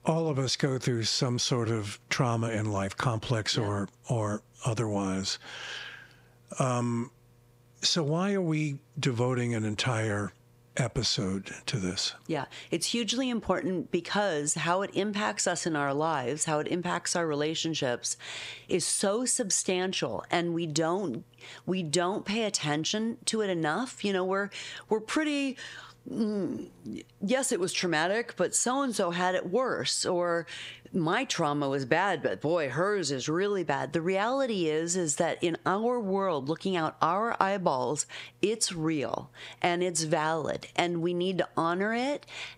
All of us go through some sort of trauma in life complex yeah. or or otherwise. Um, so why are we devoting an entire episode to this? Yeah. It's hugely important because how it impacts us in our lives, how it impacts our relationships is so substantial and we don't we don't pay attention to it enough you know we're we're pretty yes it was traumatic but so and so had it worse or my trauma was bad but boy hers is really bad the reality is is that in our world looking out our eyeballs it's real and it's valid and we need to honor it